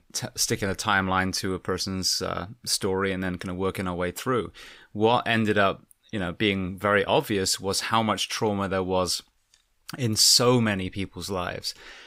sticking a timeline to a person's uh, story and then kind of working our way through. What ended up, you know, being very obvious was how much trauma there was in so many people's lives.